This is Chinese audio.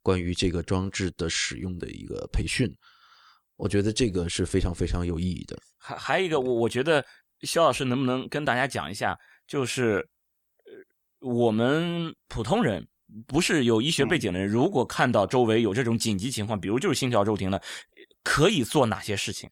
关于这个装置的使用的一个培训，我觉得这个是非常非常有意义的。还还有一个，我我觉得肖老师能不能跟大家讲一下，就是呃，我们普通人不是有医学背景的人、嗯，如果看到周围有这种紧急情况，比如就是心跳骤停了，可以做哪些事